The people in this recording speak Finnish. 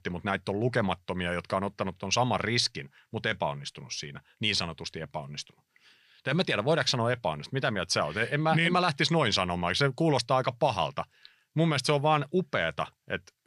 mutta näitä on lukemattomia, jotka on ottanut tuon saman riskin, mutta epäonnistunut siinä. Niin sanotusti epäonnistunut. En mä tiedä, voidaanko sanoa epäonnistunut. Mitä mieltä sä oot? En mä, niin. mä lähtisi noin sanomaan, se kuulostaa aika pahalta. Mun mielestä se on vaan upeeta, että